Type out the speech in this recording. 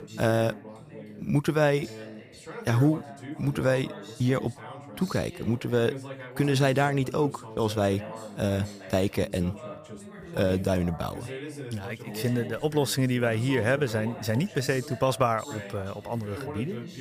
moeten wij, ja, hoe moeten wij hierop toekijken? Moeten we, kunnen zij daar niet ook, zoals wij, uh, dijken en uh, duinen bouwen? Nou, ik, ik vind de, de oplossingen die wij hier hebben, zijn, zijn niet per se toepasbaar op, uh, op andere gebieden.